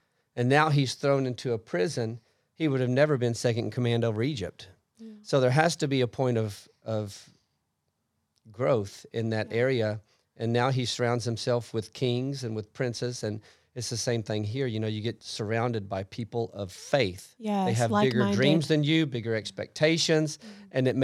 and now he's thrown into a prison, he would have never been second in command over Egypt. Yeah. So there has to be a point of. Of growth in that yeah. area. And now he surrounds himself with kings and with princes. And it's the same thing here. You know, you get surrounded by people of faith. Yeah, they have like-minded. bigger dreams than you, bigger expectations. Yeah. And it